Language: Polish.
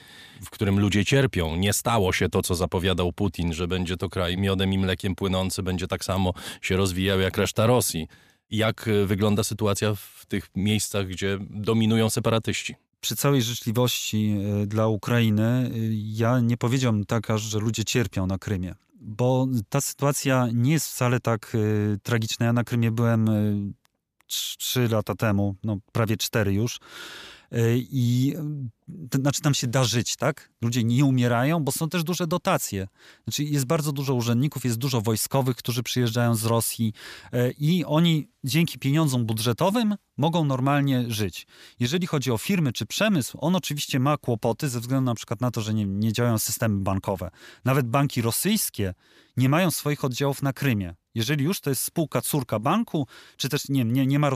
w którym ludzie cierpią. Nie stało się to, co zapowiadał Putin, że będzie to kraj miodem i mlekiem płynący, będzie tak samo się rozwijał jak reszta Rosji. Jak wygląda sytuacja w tych miejscach, gdzie dominują separatyści? Przy całej życzliwości dla Ukrainy, ja nie powiedział tak aż, że ludzie cierpią na Krymie, bo ta sytuacja nie jest wcale tak tragiczna. Ja na Krymie byłem 3 lata temu, no prawie 4 już i to znaczy tam się da żyć, tak? Ludzie nie umierają, bo są też duże dotacje. Znaczy jest bardzo dużo urzędników, jest dużo wojskowych, którzy przyjeżdżają z Rosji, i oni dzięki pieniądzom budżetowym mogą normalnie żyć. Jeżeli chodzi o firmy czy przemysł, on oczywiście ma kłopoty ze względu na przykład na to, że nie, nie działają systemy bankowe. Nawet banki rosyjskie nie mają swoich oddziałów na Krymie. Jeżeli już, to jest spółka, córka banku, czy też nie, nie, nie ma